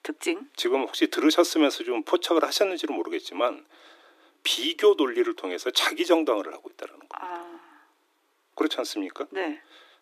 특징? 지금 혹시 들으셨으면서 좀 포착을 하셨는지는 모르겠지만 비교 논리를 통해서 자기 정당화를 하고 있다는 라 거. 그렇지 않습니까? 네.